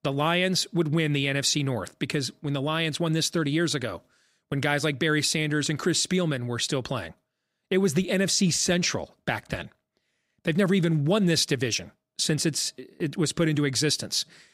the Lions would win the NFC North because when the Lions won this 30 years ago, when guys like Barry Sanders and Chris Spielman were still playing, it was the NFC Central back then. They've never even won this division since it's it was put into existence